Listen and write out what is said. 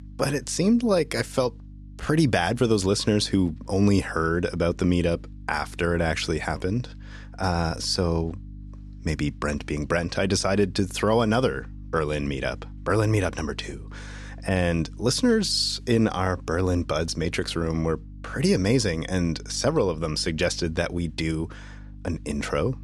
But it seemed like I felt pretty bad for those listeners who only heard about the meetup after it actually happened. Uh, so maybe Brent being Brent, I decided to throw another Berlin meetup, Berlin meetup number two. And listeners in our Berlin Buds Matrix room were pretty amazing. And several of them suggested that we do an intro